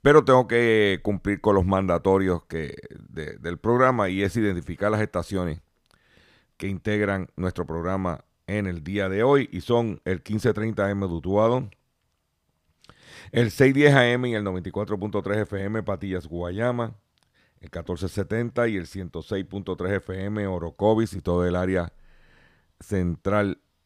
Pero tengo que cumplir con los mandatorios que, de, del programa y es identificar las estaciones que integran nuestro programa. En el día de hoy y son el 1530M Dutuado, el 610 AM y el 94.3 FM Patillas Guayama, el 1470 y el 106.3 FM Orocovis y todo el área central